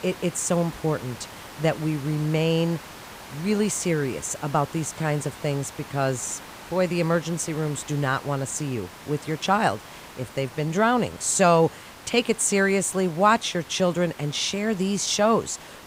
it, it's so important that we remain really serious about these kinds of things because Boy, the emergency rooms do not want to see you with your child if they've been drowning. So take it seriously, watch your children, and share these shows